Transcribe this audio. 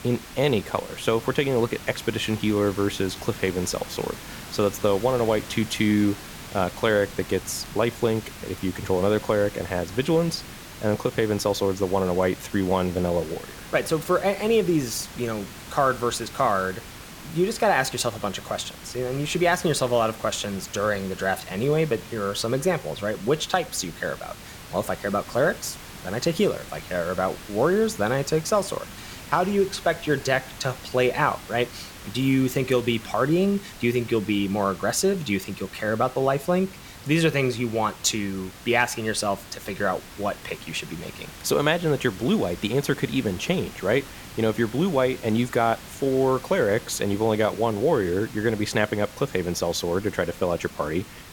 in any color. So, if we're taking a look at Expedition Healer versus Cliffhaven Cell Sword, so that's the one and a white 2 2 uh, cleric that gets lifelink if you control another cleric and has vigilance, and then Cliffhaven Cell Sword is the one and a white 3 1 vanilla warrior, right? So, for a- any of these, you know, card versus card. You just got to ask yourself a bunch of questions. And you should be asking yourself a lot of questions during the draft anyway, but here are some examples, right? Which types do you care about? Well, if I care about clerics, then I take healer. If I care about warriors, then I take cell How do you expect your deck to play out, right? Do you think you'll be partying? Do you think you'll be more aggressive? Do you think you'll care about the lifelink? These are things you want to be asking yourself to figure out what pick you should be making. So imagine that you're blue white. The answer could even change, right? You know, if you're blue white and you've got four clerics and you've only got one warrior, you're going to be snapping up Cliffhaven cell to try to fill out your party.